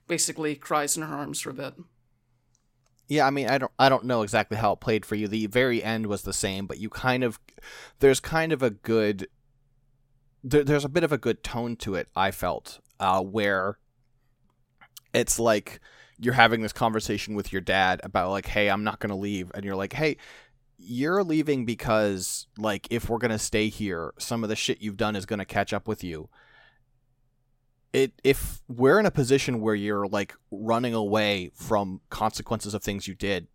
basically cries in her arms for a bit. Yeah, I mean, I don't, I don't know exactly how it played for you. The very end was the same, but you kind of, there's kind of a good, there, there's a bit of a good tone to it. I felt, uh, where it's like you're having this conversation with your dad about like, hey, I'm not gonna leave, and you're like, hey, you're leaving because like, if we're gonna stay here, some of the shit you've done is gonna catch up with you. It, if we're in a position where you're like running away from consequences of things you did,